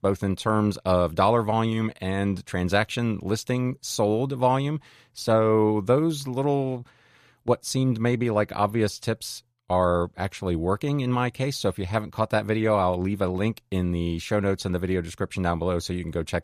both in terms of dollar volume and transaction listing sold volume so those little what seemed maybe like obvious tips are actually working in my case so if you haven't caught that video i'll leave a link in the show notes in the video description down below so you can go